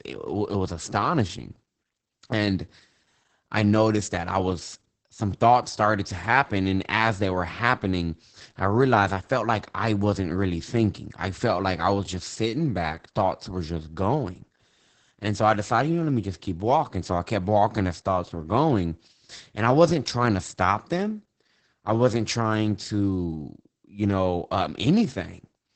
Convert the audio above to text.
it, it was astonishing and i noticed that i was some thoughts started to happen, and as they were happening, I realized I felt like I wasn't really thinking. I felt like I was just sitting back, thoughts were just going. And so I decided, you know, let me just keep walking. So I kept walking as thoughts were going, and I wasn't trying to stop them, I wasn't trying to, you know, um, anything.